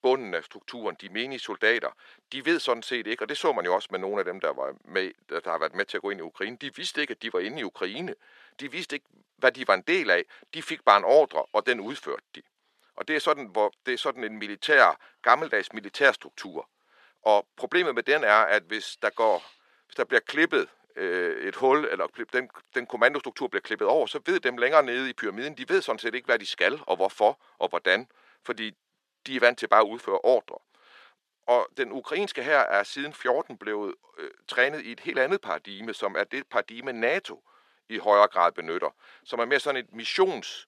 bunden af strukturen, de menige soldater, de ved sådan set ikke, og det så man jo også med nogle af dem, der, var med, der har været med til at gå ind i Ukraine, de vidste ikke, at de var inde i Ukraine. De vidste ikke, hvad de var en del af. De fik bare en ordre, og den udførte de. Og det er sådan, hvor, det er sådan en militær, gammeldags militær struktur. Og problemet med den er, at hvis der, går, hvis der bliver klippet, et hul eller den, den kommandostruktur bliver klippet over, så ved dem længere nede i pyramiden, de ved sådan set ikke hvad de skal og hvorfor og hvordan, fordi de er vant til bare at udføre ordre. Og den ukrainske her er siden 14 blevet trænet i et helt andet paradigme, som er det paradigme NATO i højere grad benytter, som er mere sådan et